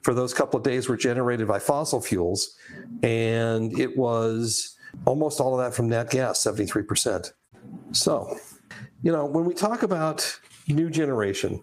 for those couple of days were generated by fossil fuels, and it was almost all of that from net gas, 73%. So, you know, when we talk about new generation,